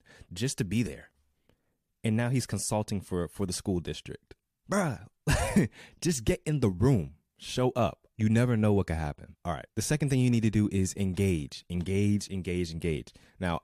just to be there. And now he's consulting for, for the school district. Bruh, just get in the room. Show up. You never know what could happen. All right. The second thing you need to do is engage, engage, engage, engage. Now,